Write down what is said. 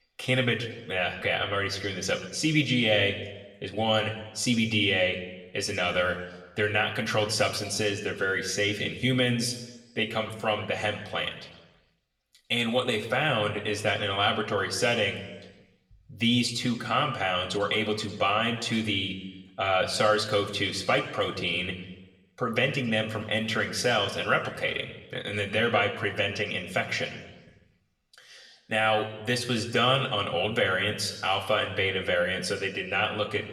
cannabis. Yeah, okay, I'm already screwing this up. CBGA is one, CBDA is another. They're not controlled substances. They're very safe in humans. They come from the hemp plant. And what they found is that in a laboratory setting, these two compounds were able to bind to the uh, SARS CoV 2 spike protein, preventing them from entering cells and replicating, and then thereby preventing infection. Now, this was done on old variants, alpha and beta variants, so they did not look at